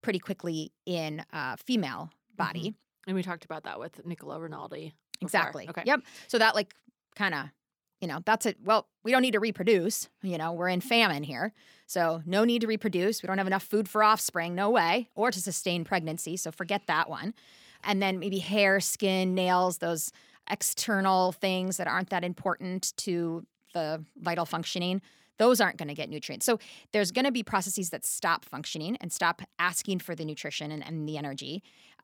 pretty quickly in a female body. Mm-hmm. And we talked about that with Nicola Rinaldi. Before. Exactly. Okay. Yep. So that like kind of. You know, that's it. Well, we don't need to reproduce, you know, we're in famine here. So no need to reproduce. We don't have enough food for offspring, no way, or to sustain pregnancy. So forget that one. And then maybe hair, skin, nails, those external things that aren't that important to the vital functioning, those aren't gonna get nutrients. So there's gonna be processes that stop functioning and stop asking for the nutrition and, and the energy.